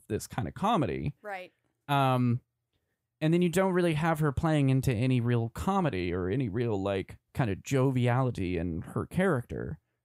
this kind of comedy. Right. Um and then you don't really have her playing into any real comedy or any real like kind of joviality in her character.